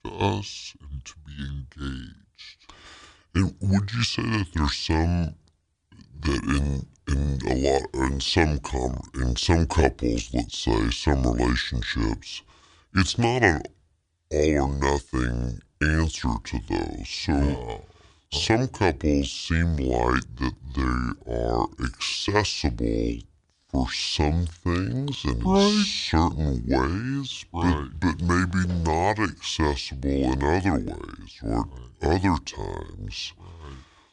us and to be engaged and would you say that there's some that in, in a lot in some in some couples let's say some relationships it's not an all or nothing answer to those so no, some not. couples seem like that they are accessible for some things and right. in certain ways right. but, but maybe not accessible in other ways or right. at other times. Right